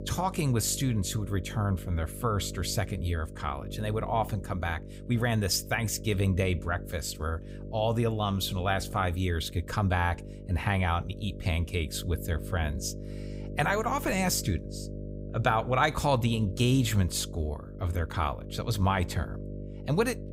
talking with students who would return from their first or second year of college, and they would often come back. We ran this Thanksgiving Day breakfast where all the alums from the last five years could come back and hang out and eat pancakes with their friends. And I would often ask students about what I called the engagement score of their college. That was my term. And what it,